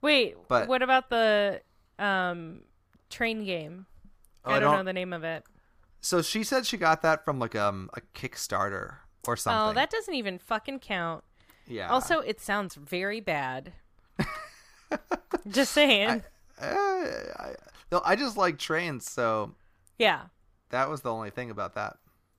wait but what about the um train game i, I don't, don't know the name of it so she said she got that from like um a kickstarter or something oh that doesn't even fucking count yeah also it sounds very bad just saying I, I, I, no, I just like trains so yeah that was the only thing about that